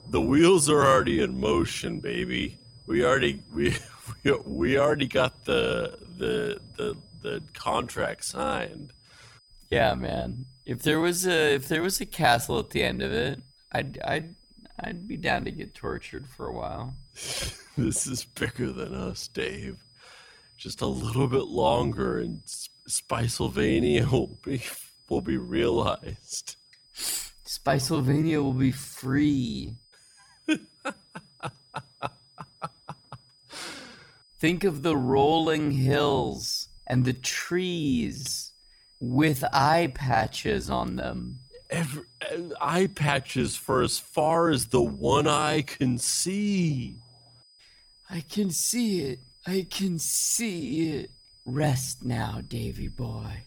The wheels are already in motion, baby. We already we we already got the, the the the contract signed. Yeah, man. If there was a if there was a castle at the end of it, I'd I'd I'd be down to get tortured for a while. this is bigger than us, Dave. Just a little bit longer, and Spiceylvania will be will be realized. Spiceylvania will be free. Think of the rolling hills and the trees with eye patches on them. Every eye patches for as far as the one eye can see. I can see it. I can see it. Rest now, Davy Boy.